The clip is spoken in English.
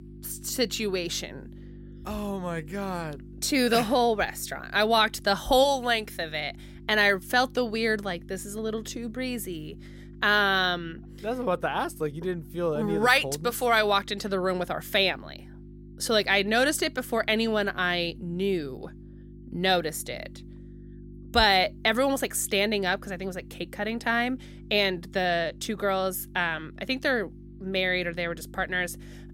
situation. Oh my god! To the whole restaurant, I walked the whole length of it and i felt the weird like this is a little too breezy um that's about the ass like you didn't feel any right of the before i walked into the room with our family so like i noticed it before anyone i knew noticed it but everyone was like standing up because i think it was like cake cutting time and the two girls um i think they're married or they were just partners